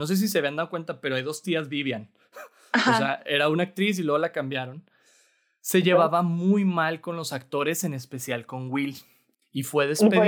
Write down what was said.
sé si se habían dado cuenta, pero hay dos tías Vivian. O sea, era una actriz y luego la cambiaron. Se llevaba muy mal con los actores, en especial con Will, y fue